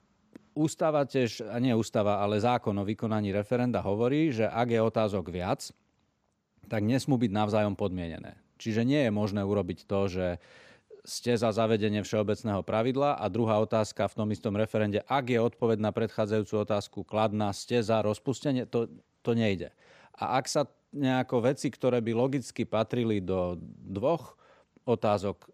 ústava tiež, a nie ústava, ale zákon o vykonaní referenda hovorí, že ak je otázok viac, tak nesmú byť navzájom podmienené. Čiže nie je možné urobiť to, že ste za zavedenie všeobecného pravidla a druhá otázka v tom istom referende, ak je odpoveď na predchádzajúcu otázku kladná, ste za rozpustenie, to, to nejde. A ak sa nejako veci, ktoré by logicky patrili do dvoch otázok